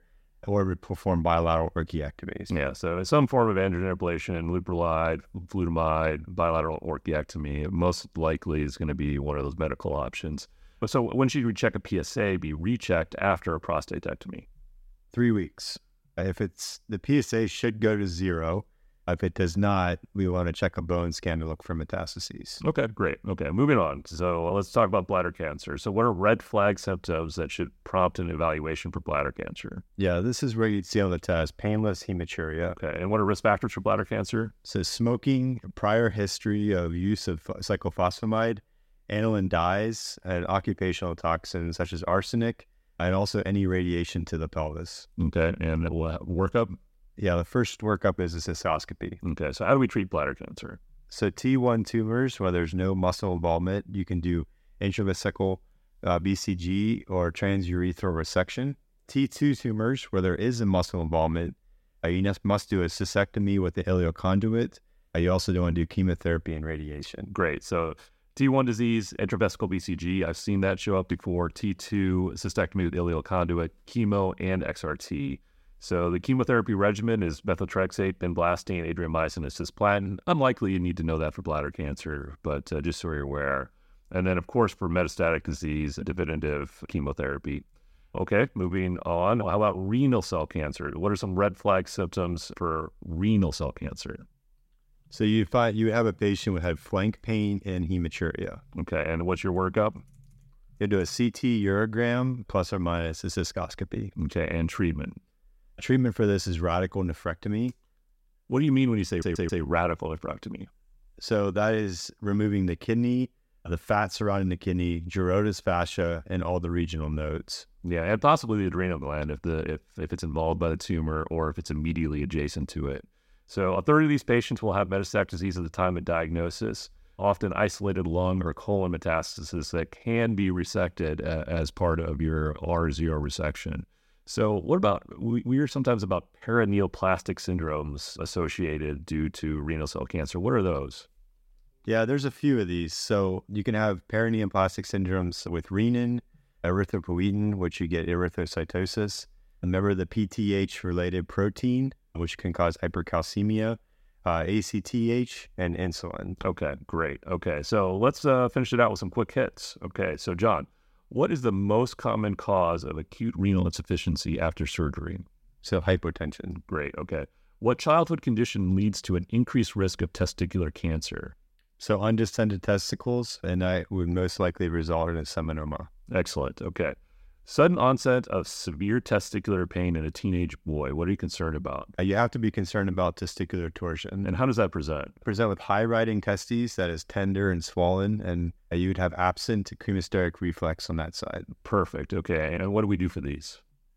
or we perform bilateral orchiectomies. Yeah, so some form of androgen ablation and flutamide, bilateral orchiectomy most likely is going to be one of those medical options. so, when should we check a PSA? Be rechecked after a prostatectomy? Three weeks. If it's the PSA should go to zero. If it does not, we want to check a bone scan to look for metastases. Okay, great. Okay. Moving on. So let's talk about bladder cancer. So what are red flag symptoms that should prompt an evaluation for bladder cancer? Yeah, this is where you'd see on the test. Painless hematuria. Okay. And what are risk factors for bladder cancer? So smoking, prior history of use of ph- cyclophosphamide, aniline dyes, and occupational toxins such as arsenic, and also any radiation to the pelvis. Okay. And it will work up. Yeah, the first workup is a cystoscopy. Okay, so how do we treat bladder cancer? So, T1 tumors where there's no muscle involvement, you can do intravesical uh, BCG or transurethral resection. T2 tumors where there is a muscle involvement, uh, you must do a cystectomy with the ileal conduit. Uh, you also don't want to do chemotherapy and radiation. Great. So, T1 disease, intravesical BCG, I've seen that show up before. T2, cystectomy with ileal conduit, chemo, and XRT. So the chemotherapy regimen is methotrexate, benblastine, adriamycin, and cisplatin. Unlikely you need to know that for bladder cancer, but uh, just so you're aware. And then, of course, for metastatic disease, a definitive chemotherapy. Okay, moving on. How about renal cell cancer? What are some red flag symptoms for renal cell cancer? So you, fight, you have a patient who had flank pain and hematuria. Okay, and what's your workup? You do a CT urogram, plus or minus a cystoscopy. Okay, and treatment? A treatment for this is radical nephrectomy. What do you mean when you say radical nephrectomy? So, that is removing the kidney, the fat surrounding the kidney, Girotis fascia, and all the regional nodes. Yeah, and possibly the adrenal gland if, the, if, if it's involved by the tumor or if it's immediately adjacent to it. So, a third of these patients will have metastatic disease at the time of diagnosis, often isolated lung or colon metastasis that can be resected a, as part of your R0 resection so what about we hear sometimes about perineoplastic syndromes associated due to renal cell cancer what are those yeah there's a few of these so you can have perineoplastic syndromes with renin erythropoietin which you get erythrocytosis, remember the pth related protein which can cause hypercalcemia uh, acth and insulin okay great okay so let's uh, finish it out with some quick hits okay so john what is the most common cause of acute renal insufficiency after surgery? So hypotension. Great. Okay. What childhood condition leads to an increased risk of testicular cancer? So undescended testicles and I would most likely result in a seminoma. Excellent. Okay sudden onset of severe testicular pain in a teenage boy what are you concerned about you have to be concerned about testicular torsion and how does that present present with high riding testes that is tender and swollen and you would have absent cremasteric reflex on that side perfect okay and what do we do for these